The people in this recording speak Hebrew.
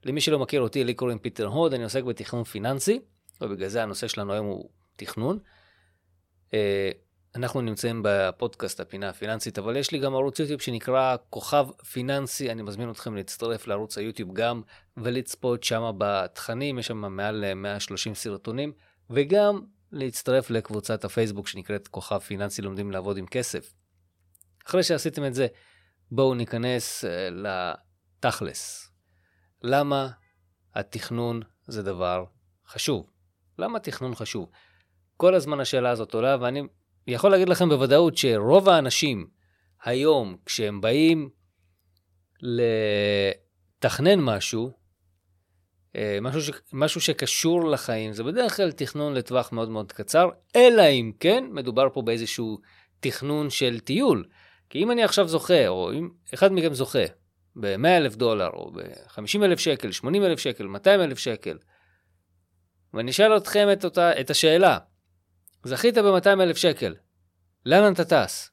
למי שלא מכיר אותי, לי קוראים פיטר הוד, אני עוסק בתכנון פיננסי, ובגלל זה הנושא שלנו היום הוא תכנון. אנחנו נמצאים בפודקאסט הפינה הפיננסית, אבל יש לי גם ערוץ יוטיוב שנקרא כוכב פיננסי, אני מזמין אתכם להצטרף לערוץ היוטיוב גם, ולצפות שם בתכנים, יש שם מעל 130 סרטונים, וגם... להצטרף לקבוצת הפייסבוק שנקראת כוכב פיננסי לומדים לעבוד עם כסף. אחרי שעשיתם את זה, בואו ניכנס uh, לתכלס. למה התכנון זה דבר חשוב? למה תכנון חשוב? כל הזמן השאלה הזאת עולה ואני יכול להגיד לכם בוודאות שרוב האנשים היום כשהם באים לתכנן משהו, משהו, ש... משהו שקשור לחיים, זה בדרך כלל תכנון לטווח מאוד מאוד קצר, אלא אם כן מדובר פה באיזשהו תכנון של טיול. כי אם אני עכשיו זוכה, או אם אחד מכם זוכה, ב-100 אלף דולר, או ב-50 אלף שקל, 80 אלף שקל, 200 אלף שקל, ואני אשאל אתכם את, אותה, את השאלה, זכית ב-200 אלף שקל, לאן אתה טס?